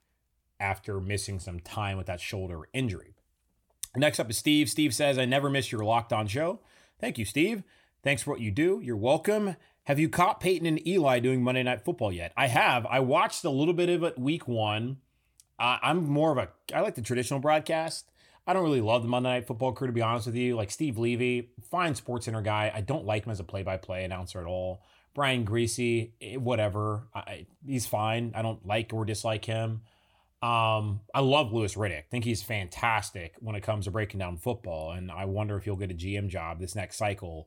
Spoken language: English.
after missing some time with that shoulder injury. Next up is Steve. Steve says, I never miss your locked on show. Thank you, Steve. Thanks for what you do. You're welcome. Have you caught Peyton and Eli doing Monday Night Football yet? I have. I watched a little bit of it week one. Uh, I'm more of a, I like the traditional broadcast. I don't really love the Monday Night Football crew, to be honest with you. Like Steve Levy, fine Sports Center guy. I don't like him as a play by play announcer at all. Brian Greasy, whatever. I, he's fine. I don't like or dislike him. Um, I love Lewis Riddick. I think he's fantastic when it comes to breaking down football. And I wonder if he'll get a GM job this next cycle.